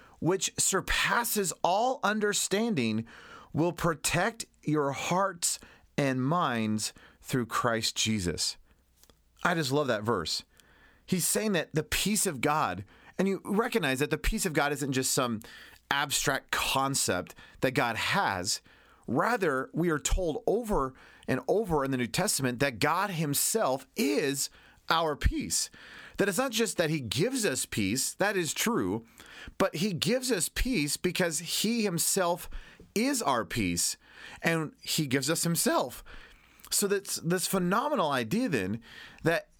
which surpasses all understanding, will protect your hearts and minds through Christ Jesus. I just love that verse. He's saying that the peace of God, and you recognize that the peace of God isn't just some abstract concept that God has. Rather, we are told over and over in the New Testament that God Himself is our peace. That it's not just that He gives us peace, that is true, but He gives us peace because He Himself is our peace and He gives us Himself. So, that's this phenomenal idea then that